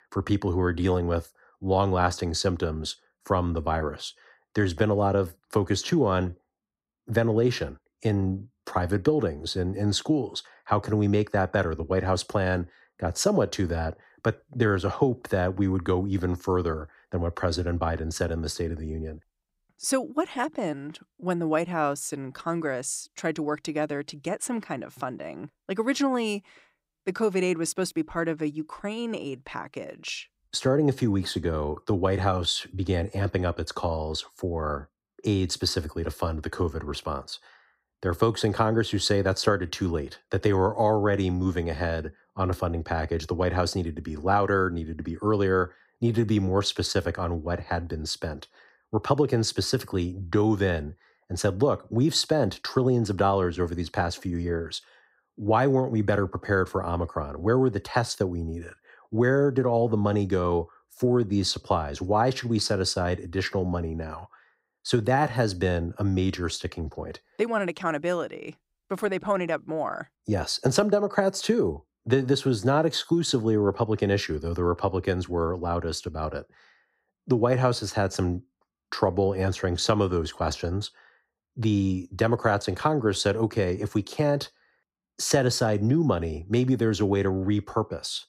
for people who are dealing with long lasting symptoms from the virus. There's been a lot of focus too on ventilation in private buildings and in, in schools. How can we make that better? The White House plan got somewhat to that but there is a hope that we would go even further than what president biden said in the state of the union. So what happened when the white house and congress tried to work together to get some kind of funding? Like originally the covid aid was supposed to be part of a ukraine aid package. Starting a few weeks ago, the white house began amping up its calls for aid specifically to fund the covid response. There are folks in Congress who say that started too late, that they were already moving ahead on a funding package. The White House needed to be louder, needed to be earlier, needed to be more specific on what had been spent. Republicans specifically dove in and said, look, we've spent trillions of dollars over these past few years. Why weren't we better prepared for Omicron? Where were the tests that we needed? Where did all the money go for these supplies? Why should we set aside additional money now? So that has been a major sticking point. They wanted accountability before they ponied up more. Yes. And some Democrats, too. Th- this was not exclusively a Republican issue, though the Republicans were loudest about it. The White House has had some trouble answering some of those questions. The Democrats in Congress said, OK, if we can't set aside new money, maybe there's a way to repurpose